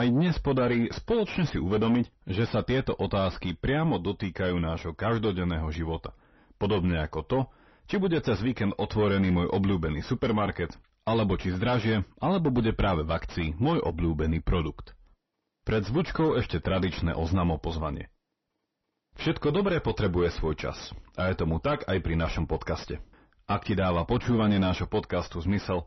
dnes podarí spoločne si uvedomiť, že sa tieto otázky priamo dotýkajú nášho každodenného života. Podobne ako to, či bude cez víkend otvorený môj obľúbený supermarket, alebo či zdražie, alebo bude práve v akcii môj obľúbený produkt. Pred zvučkou ešte tradičné oznamo pozvanie. Všetko dobré potrebuje svoj čas. A je tomu tak aj pri našom podcaste. Ak ti dáva počúvanie nášho podcastu zmysel,